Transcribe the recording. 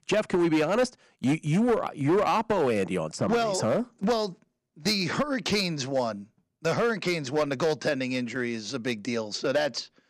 Jeff, can we be honest? You you were you're oppo Andy on some of well, these, huh? Well, the Hurricanes won. The Hurricanes won. The goaltending injury is a big deal. So that's,